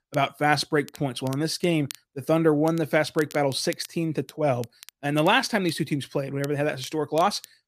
about fast break points. Well, in this game, the Thunder won the fast break battle 16 to 12. And the last time these two teams played, whenever they had that historic loss,